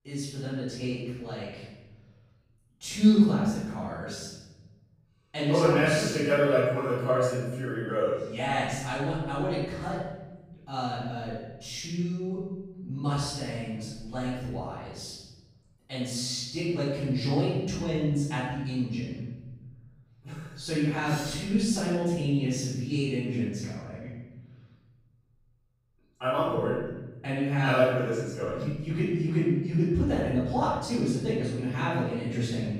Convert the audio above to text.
is for them to take like two classic cars and just oh, kind and of match sp- them together like one of the cars in Fury Road. Yes, I want I want to cut uh uh two Mustangs lengthwise and stick like conjoined twins at the engine. So you have two simultaneous V8 engines going. I'm on board and you have I like where this is going. You, you could you could you could put that in the plot too is the thing because when you have like an interesting